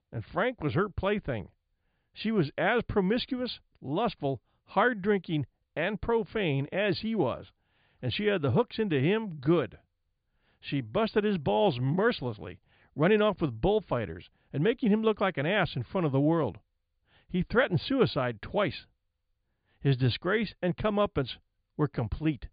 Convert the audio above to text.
and Frank was her plaything. She was as promiscuous, lustful, hard drinking, and profane as he was, and she had the hooks into him good. She busted his balls mercilessly, running off with bullfighters and making him look like an ass in front of the world. He threatened suicide twice. His disgrace and comeuppance were complete.